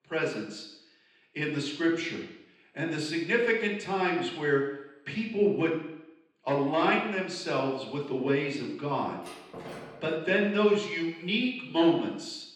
presence in the scripture, and the significant times where people would align themselves with the ways of God, but then those unique moments